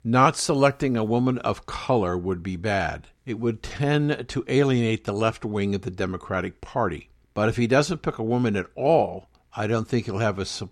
Not selecting a woman of color would be bad. It would tend to alienate the left wing of the Democratic Party. But if he doesn't pick a woman at all, I don't think he'll have the